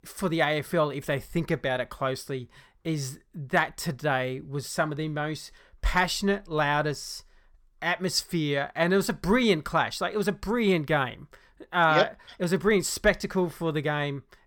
for the AFL if they think about it closely, is that today was some of the most passionate loudest atmosphere and it was a brilliant clash like it was a brilliant game uh, yep. it was a brilliant spectacle for the game